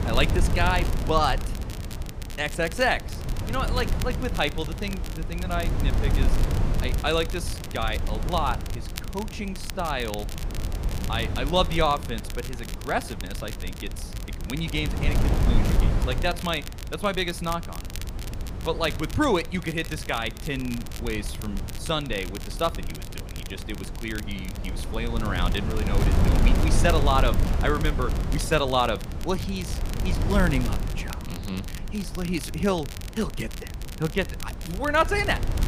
I like this guy, but XXX. You know, like like with Hypel, the thing, the thing that I nitpick is I, I like this guy a lot. His coaching style, I I love the offense, but his aggressiveness, I think it's it can win you games and it can lose you games. Like that's my that's my biggest knock on him but like with pruitt you could hit this guy 10 ways from sunday with the stuff that he was doing he just it was clear he he was flailing around didn't really know what he was doing we, we said a lot of i remember we said a lot of well he's he's learning on the job mm-hmm. he's, he's he'll he'll get there he'll get there. we're not saying that